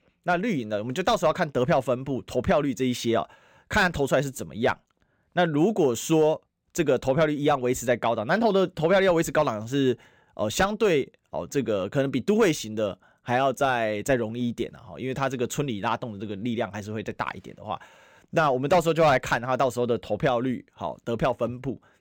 那绿营呢，我们就到时候要看得票分布、投票率这一些啊，看,看投出来是怎么样。那如果说这个投票率一样维持在高档，南投的投票率要维持高档是，呃，相对哦、呃，这个可能比都会型的。还要再再容易一点了、啊、哈，因为他这个村里拉动的这个力量还是会再大一点的话，那我们到时候就来看他到时候的投票率，好得票分布